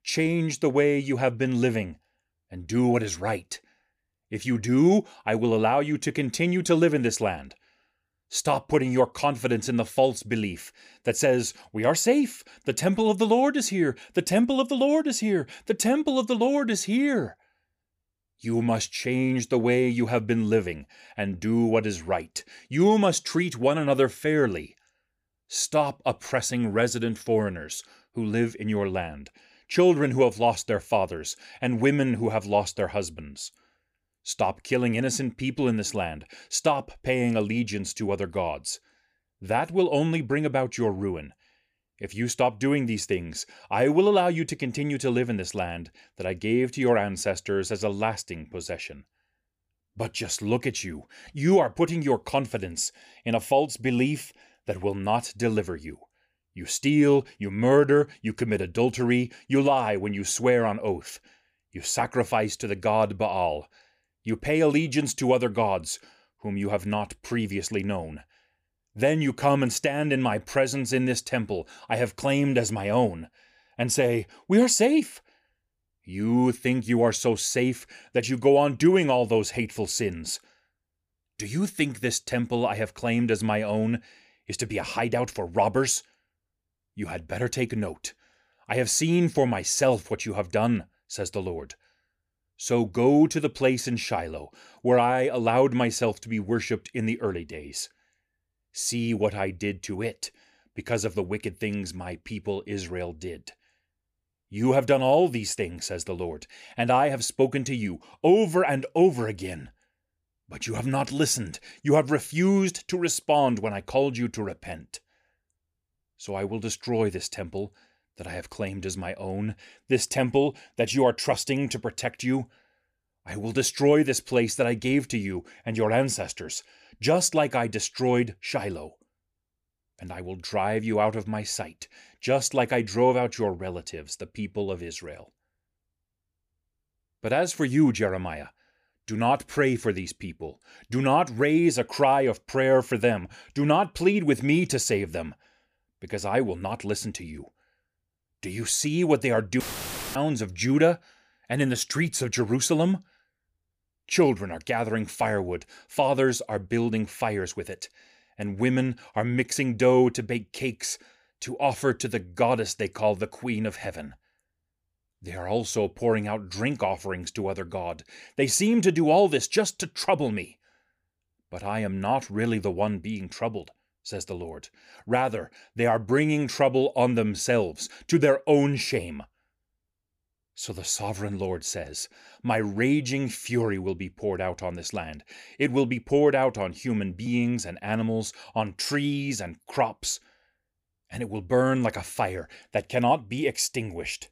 Change the way you have been living and do what is right. If you do, I will allow you to continue to live in this land. Stop putting your confidence in the false belief that says, We are safe. The temple of the Lord is here. The temple of the Lord is here. The temple of the Lord is here. You must change the way you have been living and do what is right. You must treat one another fairly. Stop oppressing resident foreigners who live in your land, children who have lost their fathers, and women who have lost their husbands. Stop killing innocent people in this land. Stop paying allegiance to other gods. That will only bring about your ruin. If you stop doing these things, I will allow you to continue to live in this land that I gave to your ancestors as a lasting possession. But just look at you. You are putting your confidence in a false belief that will not deliver you. You steal, you murder, you commit adultery, you lie when you swear on oath. You sacrifice to the god Baal. You pay allegiance to other gods whom you have not previously known. Then you come and stand in my presence in this temple I have claimed as my own and say, We are safe. You think you are so safe that you go on doing all those hateful sins. Do you think this temple I have claimed as my own is to be a hideout for robbers? You had better take note. I have seen for myself what you have done, says the Lord. So go to the place in Shiloh, where I allowed myself to be worshipped in the early days. See what I did to it, because of the wicked things my people Israel did. You have done all these things, says the Lord, and I have spoken to you, over and over again. But you have not listened. You have refused to respond when I called you to repent. So I will destroy this temple. That I have claimed as my own, this temple that you are trusting to protect you. I will destroy this place that I gave to you and your ancestors, just like I destroyed Shiloh. And I will drive you out of my sight, just like I drove out your relatives, the people of Israel. But as for you, Jeremiah, do not pray for these people. Do not raise a cry of prayer for them. Do not plead with me to save them, because I will not listen to you. Do you see what they are doing towns of Judah and in the streets of Jerusalem? Children are gathering firewood, fathers are building fires with it, and women are mixing dough to bake cakes to offer to the goddess they call the queen of heaven. They are also pouring out drink offerings to other god. They seem to do all this just to trouble me, but I am not really the one being troubled. Says the Lord. Rather, they are bringing trouble on themselves to their own shame. So the sovereign Lord says, My raging fury will be poured out on this land. It will be poured out on human beings and animals, on trees and crops, and it will burn like a fire that cannot be extinguished.